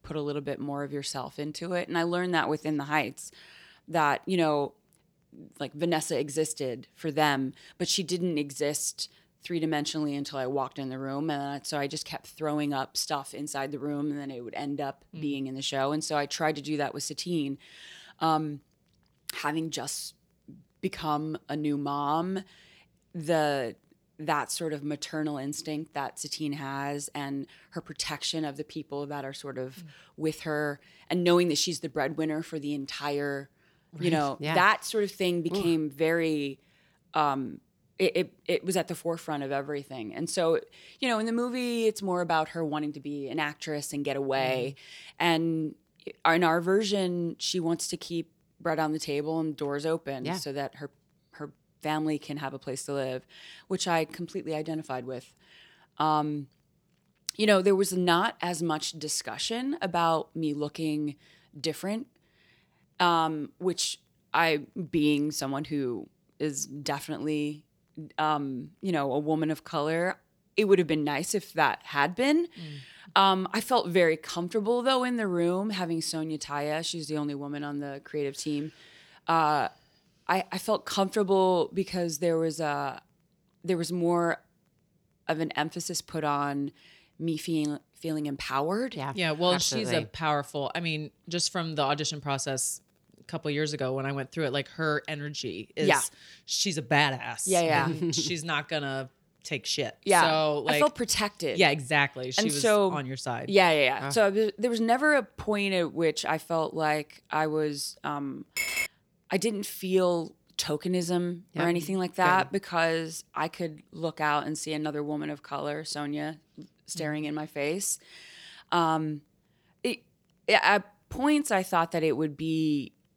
put a little bit more of yourself into it. And I learned that within the Heights that, you know, like Vanessa existed for them, but she didn't exist three dimensionally until I walked in the room. And so I just kept throwing up stuff inside the room and then it would end up mm-hmm. being in the show. And so I tried to do that with Satine, um, having just become a new mom. The that sort of maternal instinct that Satine has and her protection of the people that are sort of mm. with her and knowing that she's the breadwinner for the entire, right. you know yeah. that sort of thing became Ooh. very, um, it, it it was at the forefront of everything. And so, you know, in the movie, it's more about her wanting to be an actress and get away. Mm. And in our version, she wants to keep bread on the table and doors open yeah. so that her. Family can have a place to live, which I completely identified with. Um, you know, there was not as much discussion about me looking different, um, which I, being someone who is definitely, um, you know, a woman of color, it would have been nice if that had been. Mm. Um, I felt very comfortable though in the room having Sonia Taya, she's the only woman on the creative team. Uh, I, I felt comfortable because there was a, there was more of an emphasis put on me feel, feeling empowered. Yeah, yeah well, absolutely. she's a powerful... I mean, just from the audition process a couple of years ago when I went through it, like, her energy is... Yeah. She's a badass. Yeah, yeah. And she's not going to take shit. Yeah, so, like, I felt protected. Yeah, exactly. She and was so, on your side. Yeah, yeah, yeah. Uh. So I was, there was never a point at which I felt like I was... Um, I didn't feel tokenism yep. or anything like that yeah. because I could look out and see another woman of color, Sonia, staring mm. in my face. Um, it, it, at points, I thought that it would be